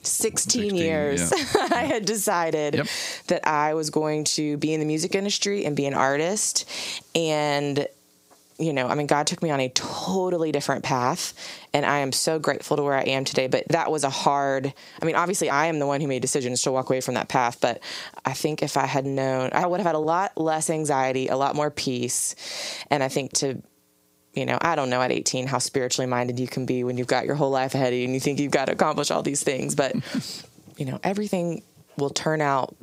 16, 16 years yeah. Yeah. I had decided yep. that I was going to be in the music industry and be an artist. And you know, I mean, God took me on a totally different path, and I am so grateful to where I am today. But that was a hard, I mean, obviously, I am the one who made decisions to walk away from that path. But I think if I had known, I would have had a lot less anxiety, a lot more peace, and I think to. You know, I don't know at 18 how spiritually minded you can be when you've got your whole life ahead of you and you think you've got to accomplish all these things. But, you know, everything will turn out